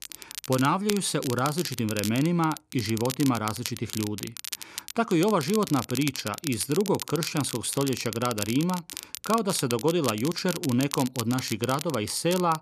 Ponavljaju se u različitim vremenima i životima različitih ljudi. Tako i ova životna priča iz drugog kršćanskog stoljeća grada Rima, kao da se dogodila jučer u nekom od naših gradova i sela,